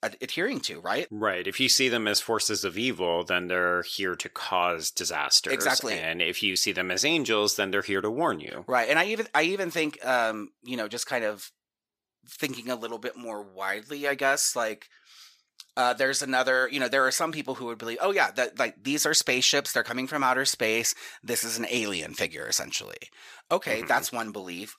adhering to, right? right. If you see them as forces of evil, then they're here to cause disaster exactly. and if you see them as angels, then they're here to warn you right and i even I even think, um, you know, just kind of thinking a little bit more widely, I guess, like uh, there's another, you know, there are some people who would believe, oh yeah, that like these are spaceships, they're coming from outer space. This is an alien figure, essentially. Okay, mm-hmm. that's one belief.